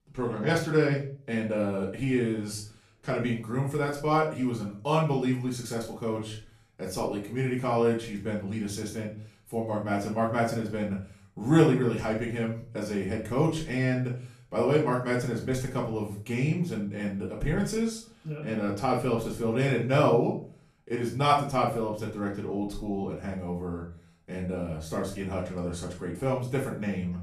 the program okay. yesterday and uh he is kind of being groomed for that spot. He was an unbelievably successful coach at Salt Lake Community College. He's been the lead assistant for Mark Matson. Mark Matson has been really really hyping him as a head coach and by the way mark madsen has missed a couple of games and, and appearances yep. and uh, todd phillips has filled in and no it is not the todd phillips that directed old school and hangover and uh, starsky and hutch and other such great films different name